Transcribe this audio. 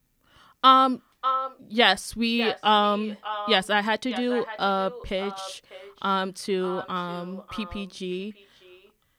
Um, yes, we um yes, I had to do a pitch um to um PPG.